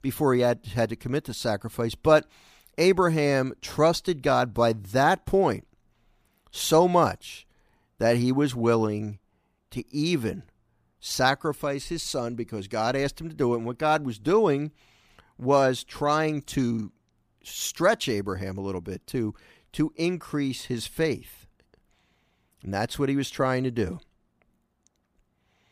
before he had, had to commit the sacrifice, but Abraham trusted God by that point so much that he was willing to even sacrifice his son because God asked him to do it and what God was doing was trying to stretch Abraham a little bit to to increase his faith and that's what he was trying to do